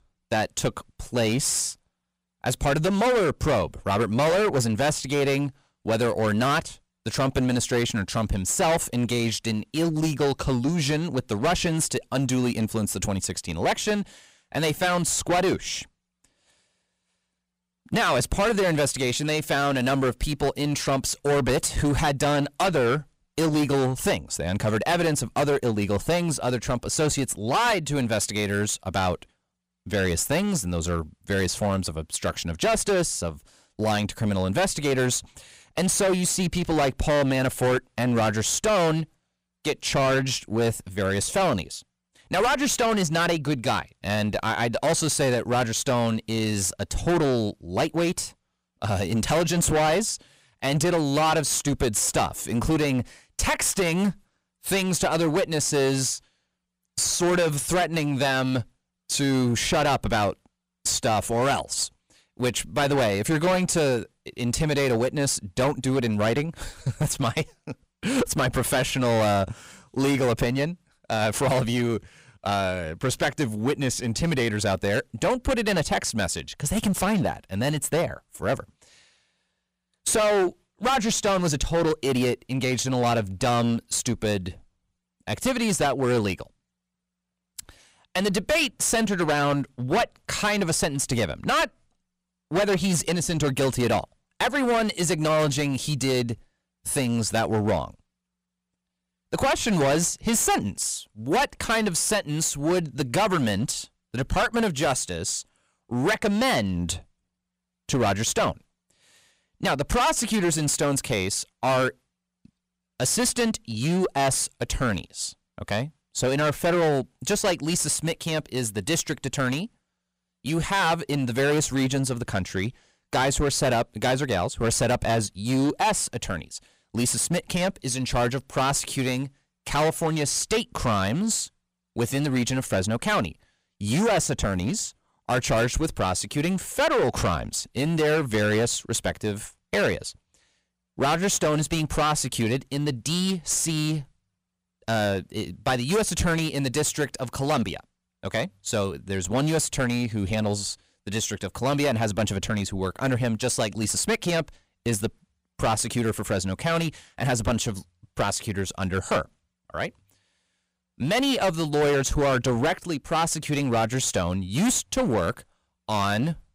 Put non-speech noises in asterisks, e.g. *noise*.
that took place as part of the Mueller probe. Robert Mueller was investigating whether or not the Trump administration or Trump himself engaged in illegal collusion with the Russians to unduly influence the 2016 election, and they found Squadoosh. Now, as part of their investigation, they found a number of people in Trump's orbit who had done other. Illegal things. They uncovered evidence of other illegal things. Other Trump associates lied to investigators about various things, and those are various forms of obstruction of justice, of lying to criminal investigators. And so you see people like Paul Manafort and Roger Stone get charged with various felonies. Now, Roger Stone is not a good guy. And I'd also say that Roger Stone is a total lightweight, uh, intelligence wise, and did a lot of stupid stuff, including. Texting things to other witnesses, sort of threatening them to shut up about stuff or else. Which, by the way, if you're going to intimidate a witness, don't do it in writing. *laughs* that's my *laughs* that's my professional uh, legal opinion uh, for all of you uh, prospective witness intimidators out there. Don't put it in a text message because they can find that and then it's there forever. So. Roger Stone was a total idiot, engaged in a lot of dumb, stupid activities that were illegal. And the debate centered around what kind of a sentence to give him, not whether he's innocent or guilty at all. Everyone is acknowledging he did things that were wrong. The question was his sentence. What kind of sentence would the government, the Department of Justice, recommend to Roger Stone? Now, the prosecutors in Stone's case are assistant U.S. attorneys. Okay. So, in our federal, just like Lisa Smitkamp is the district attorney, you have in the various regions of the country guys who are set up, guys or gals, who are set up as U.S. attorneys. Lisa Smitkamp is in charge of prosecuting California state crimes within the region of Fresno County. U.S. attorneys. Are charged with prosecuting federal crimes in their various respective areas. Roger Stone is being prosecuted in the DC uh, by the U.S. Attorney in the District of Columbia. Okay. So there's one U.S. Attorney who handles the District of Columbia and has a bunch of attorneys who work under him, just like Lisa Smithcamp is the prosecutor for Fresno County and has a bunch of prosecutors under her. All right. Many of the lawyers who are directly prosecuting Roger Stone used to work on